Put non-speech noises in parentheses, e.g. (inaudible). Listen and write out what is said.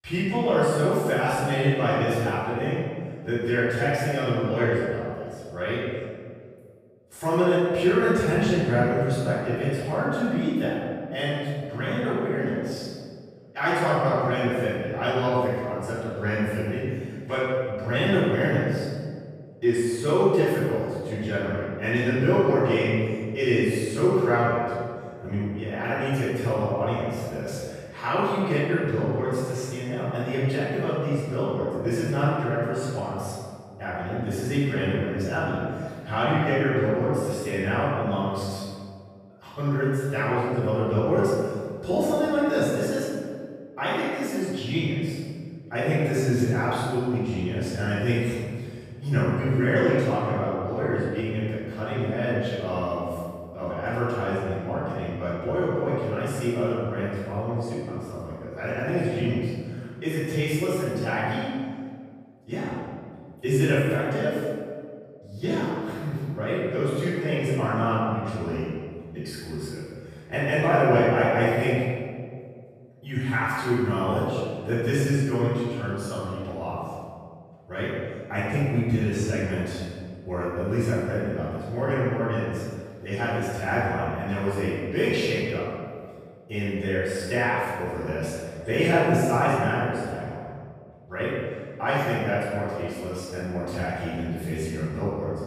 People are so fascinated by this happening that they're texting other lawyers about this, right? From an, a pure attention grabbing perspective, it's hard to beat that. And brand awareness, I talk about brand affinity. I love the concept of brand affinity, but brand awareness is so difficult to generate. And in the billboard game, it is so crowded. I mean, I don't need to tell the audience this. How do you get your billboards to stand out? And the objective of these billboards, this is not a direct response avenue this is a brand awareness avenue how do you get your billboards to stand out amongst hundreds thousands of other billboards pull something like this this is i think this is genius i think this is absolutely genius and i think you know we rarely talk about lawyers being at the cutting edge of of advertising and marketing but boy oh boy can i see other brands following suit on stuff like this i, I think it's genius is it tasteless and tacky yeah is it effective? Yeah, (laughs) right? Those two things are not mutually exclusive. And, and by the way, I, I think you have to acknowledge that this is going to turn some people off, right? I think we did a segment, or at least I've written about this. Morgan and Morgans, they had this tagline, and there was a big shakeup in their staff over this. They had the size matters tagline, right? I think that's more tasteless and more tacky than defacing your own billboards.